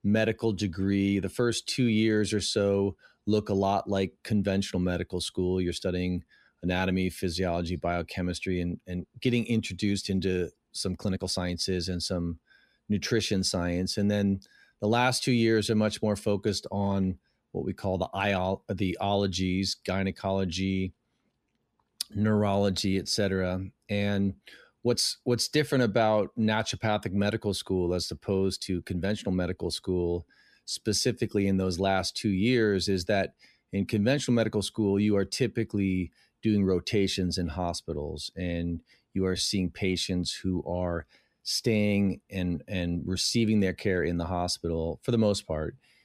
medical degree, the first two years or so. Look a lot like conventional medical school. You're studying anatomy, physiology, biochemistry, and, and getting introduced into some clinical sciences and some nutrition science. And then the last two years are much more focused on what we call the, the ologies, gynecology, neurology, etc. cetera. And what's, what's different about naturopathic medical school as opposed to conventional medical school specifically in those last two years is that in conventional medical school you are typically doing rotations in hospitals and you are seeing patients who are staying and and receiving their care in the hospital for the most part